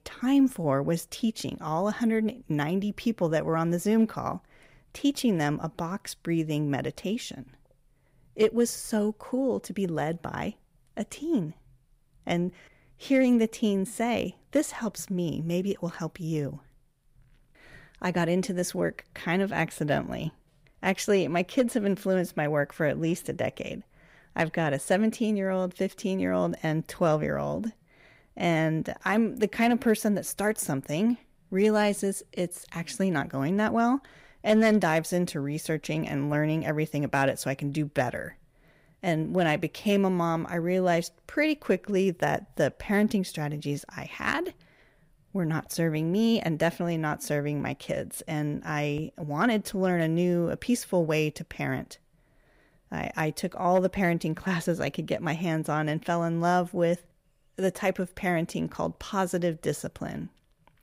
time for was teaching all 190 people that were on the Zoom call, teaching them a box breathing meditation. It was so cool to be led by a teen and hearing the teen say, This helps me. Maybe it will help you. I got into this work kind of accidentally. Actually, my kids have influenced my work for at least a decade. I've got a 17 year old, 15 year old, and 12 year old. And I'm the kind of person that starts something, realizes it's actually not going that well, and then dives into researching and learning everything about it so I can do better. And when I became a mom, I realized pretty quickly that the parenting strategies I had were not serving me and definitely not serving my kids and i wanted to learn a new a peaceful way to parent I, I took all the parenting classes i could get my hands on and fell in love with the type of parenting called positive discipline